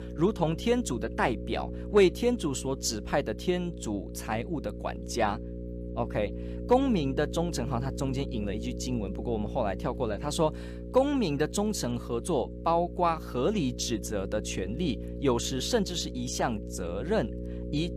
如同天主的代表，为天主所指派的天主财务的管家。OK，公民的忠诚哈，好像他中间引了一句经文，不过我们后来跳过来，他说，公民的忠诚合作包括合理指责的权利，有时甚至是一项责任，以